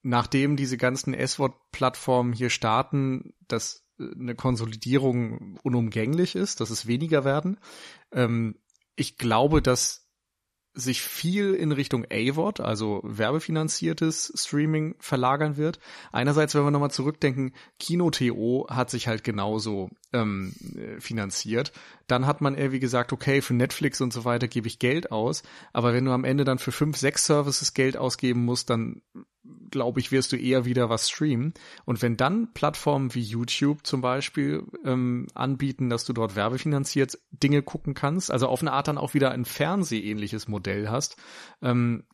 nachdem diese ganzen S-Wort-Plattformen hier starten, dass äh, eine Konsolidierung unumgänglich ist, dass es weniger werden. Ähm, ich glaube, dass sich viel in Richtung AWOT, also werbefinanziertes Streaming, verlagern wird. Einerseits, wenn wir nochmal zurückdenken, KinoTO hat sich halt genauso ähm, finanziert, dann hat man eher, wie gesagt, okay, für Netflix und so weiter gebe ich Geld aus, aber wenn du am Ende dann für fünf, sechs Services Geld ausgeben musst, dann glaube ich, wirst du eher wieder was streamen. Und wenn dann Plattformen wie YouTube zum Beispiel ähm, anbieten, dass du dort werbefinanziert, Dinge gucken kannst, also auf eine Art dann auch wieder ein fernsehähnliches Modell hast, ähm,